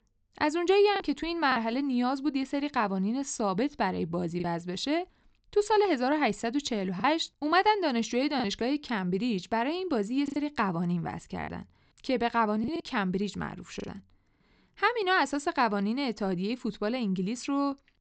از اونجایی هم که تو این مرحله نیاز بود یه سری قوانین ثابت برای بازی وضع بشه تو سال 1848 اومدن دانشجوی دانشگاه کمبریج برای این بازی یه سری قوانین وضع کردن که به قوانین کمبریج معروف شدن همینا اساس قوانین اتحادیه فوتبال انگلیس رو